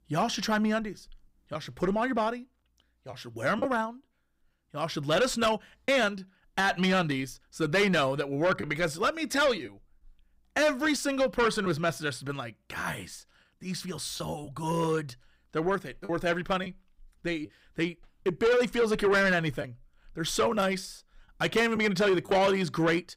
Y'all should try undies. Y'all should put them on your body. Y'all should wear them around. Y'all should let us know and at MeUndies so that they know that we're working. Because let me tell you, every single person who has messaged us has been like, guys. These feel so good. They're worth it. They're worth every penny. They they it barely feels like you're wearing anything. They're so nice. I can't even begin to tell you the quality is great.